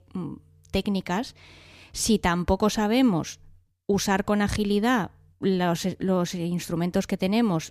técnicas, si tampoco sabemos. Usar con agilidad los, los instrumentos que tenemos,